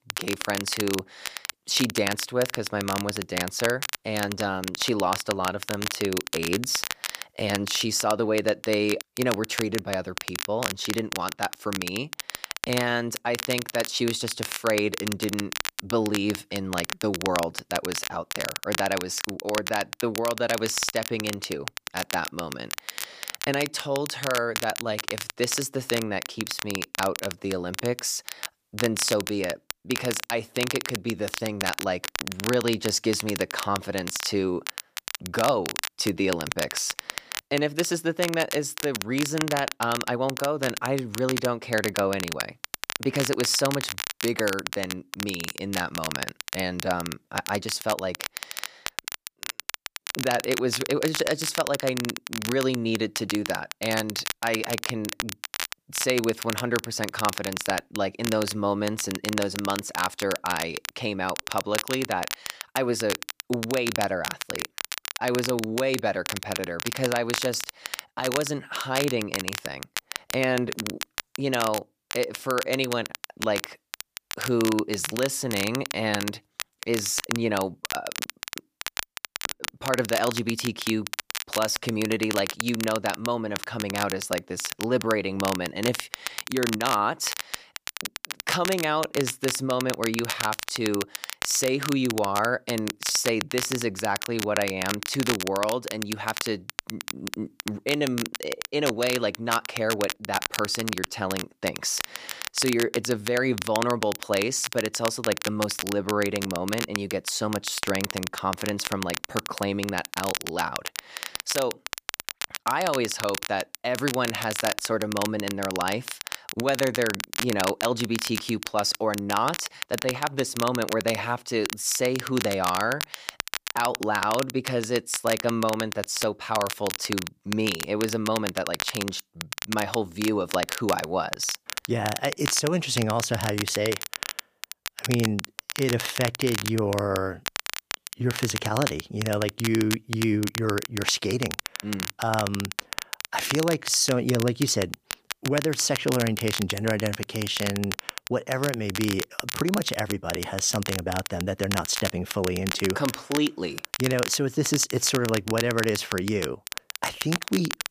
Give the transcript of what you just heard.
gay friends who she danced with because my mom was a dancer. And um, she lost a lot of them to AIDS, and she saw the way that they, you know, were treated by other people, and she didn't want that for me. And I think that she was just afraid and didn't believe in like the world that was out there, or that I was, or that the world that I was stepping into at that moment. And I told her that, like, if this is the thing that keeps me out of the Olympics, then so be it because i think it could be the thing that like really just gives me the confidence to go to the olympics and if this is the thing that is the reason that um, i won't go then i really don't care to go anyway because it was so much bigger than me in that moment and um, I, I just felt like that it was it was, i just felt like i really needed to do that and i i can say with 100% confidence that like in those moments and in those months after I came out publicly that I was a way better athlete. I was a way better competitor because I was just I wasn't hiding anything. And you know, it, for anyone like who is listening and is you know uh, part of the LGBTQ Plus, community, like you know, that moment of coming out is like this liberating moment. And if you're not, coming out is this moment where you have to say who you are and say, This is exactly what I am to the world. And you have to in a, in a way like not care what that person you're telling thinks so you're it's a very vulnerable place but it's also like the most liberating moment and you get so much strength and confidence from like proclaiming that out loud so i always hope that everyone has that sort of moment in their life whether they're you know lgbtq plus or not that they have this moment where they have to say who they are out loud, because it's like a moment that's so powerful to me. It was a moment that like changed my whole view of like who I was yeah it's so interesting also how you say i mean it affected your your physicality, you know like you you you're your skating mm. um I feel like so you know like you said. Whether it's sexual orientation, gender identification, whatever it may be, pretty much everybody has something about them that they're not stepping fully into. Completely, you know. So it's, this is—it's sort of like whatever it is for you. I think we